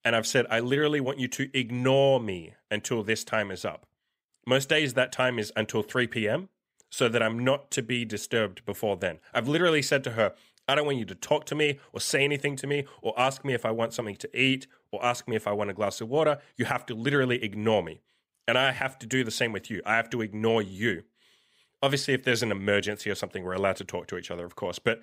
and I've said, I literally want you to ignore me until this time is up. Most days that time is until 3 p.m. so that I'm not to be disturbed before then. I've literally said to her, I don't want you to talk to me or say anything to me or ask me if I want something to eat or ask me if I want a glass of water. You have to literally ignore me. And I have to do the same with you. I have to ignore you. Obviously, if there's an emergency or something, we're allowed to talk to each other, of course. But